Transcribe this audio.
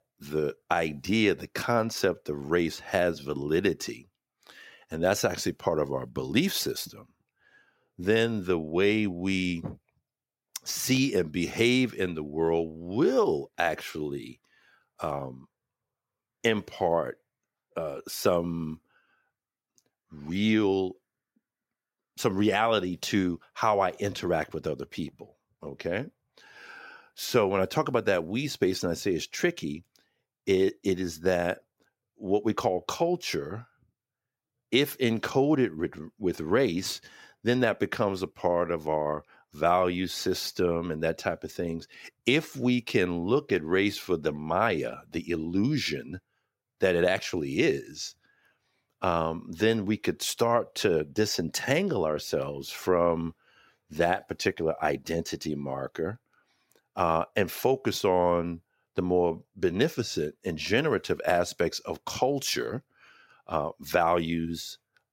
the idea, the concept of race has validity, and that's actually part of our belief system, then the way we see and behave in the world will actually. Um, impart uh, some real, some reality to how I interact with other people. Okay. So when I talk about that we space and I say it's tricky, it, it is that what we call culture, if encoded with race, then that becomes a part of our. Value system and that type of things. If we can look at race for the Maya, the illusion that it actually is, um, then we could start to disentangle ourselves from that particular identity marker uh, and focus on the more beneficent and generative aspects of culture, uh, values,